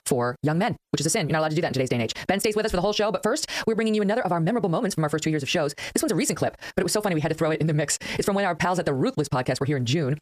for young men. Which is a sin. You're not allowed to do that in today's day and age. Ben stays with us for the whole show. But first, we're bringing you another of our memorable moments from our first two years of shows. This one's a recent clip, but it was so funny we had to throw it in the mix. It's from when our pals at the Ruthless podcast were here in June,